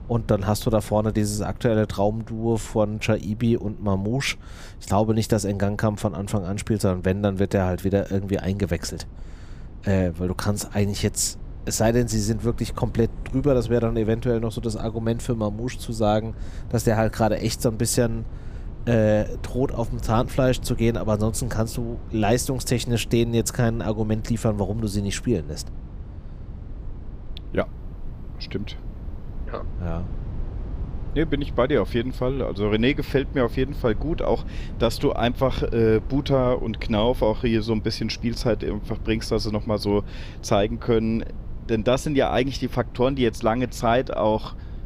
Und dann hast du da vorne dieses aktuelle Traumduo von Chaibi und Mamouche. Ich glaube nicht, dass ein Gangkampf von Anfang an spielt, sondern wenn, dann wird der halt wieder irgendwie eingewechselt, äh, weil du kannst eigentlich jetzt. Es sei denn, sie sind wirklich komplett drüber, das wäre dann eventuell noch so das Argument für Mamouche zu sagen, dass der halt gerade echt so ein bisschen äh, droht, auf dem Zahnfleisch zu gehen. Aber ansonsten kannst du leistungstechnisch denen jetzt kein Argument liefern, warum du sie nicht spielen lässt. Ja, stimmt. Ja. Nee, ja, bin ich bei dir auf jeden Fall. Also, René gefällt mir auf jeden Fall gut. Auch, dass du einfach äh, Buta und Knauf auch hier so ein bisschen Spielzeit einfach bringst, dass sie nochmal so zeigen können. Denn das sind ja eigentlich die Faktoren, die jetzt lange Zeit auch